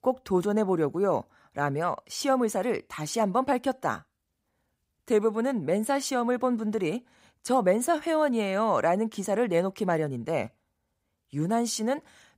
도전해 보려고요."라며 시험 의사를 다시 한번 밝혔다. 대부분은 멘사 시험을 본 분들이 "저 멘사 회원이에요."라는 기사를 내놓기 마련인데 윤한 씨는